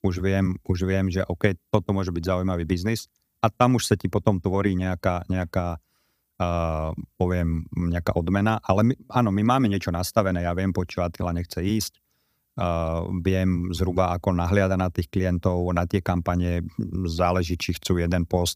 už viem, už viem, že okej, okay, toto môže byť zaujímavý biznis a tam už sa ti potom tvorí nejaká, nejaká uh, poviem, nejaká odmena, ale my, áno, my máme niečo nastavené, ja viem počúvať, nechce ísť, uh, viem zhruba ako nahliada na tých klientov, na tie kampane záleží, či chcú jeden